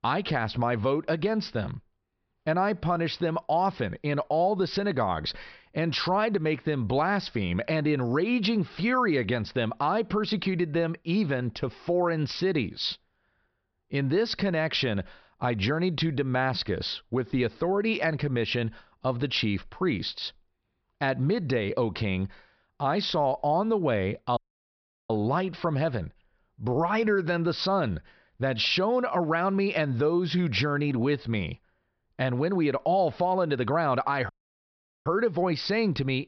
I cast my vote against them. And I punished them often in all the synagogues, and tried to make them blaspheme, and in raging fury against them, I persecuted them even to foreign cities. In this connection, I journeyed to Damascus with the authority and commission of the chief priests. At midday, O king, I saw on the way a light from heaven, brighter than the sun, that shone around me and those who journeyed with me. And when we had all fallen to the ground, I heard a voice saying to me